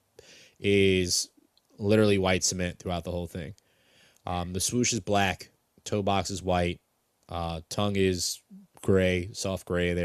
is literally white cement throughout the whole thing. Um, the swoosh is black, toe box is white. Uh, tongue is gray, soft gray